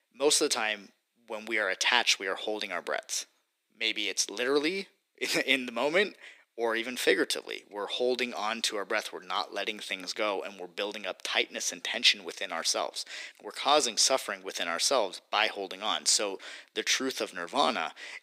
most of the time when we are attached, we are holding our breaths. Maybe it's literally in the moment or even figuratively. We're holding on to our breath. We're not letting things go and we're building up tightness and tension within ourselves. We're causing suffering within ourselves by holding on. So, the truth of nirvana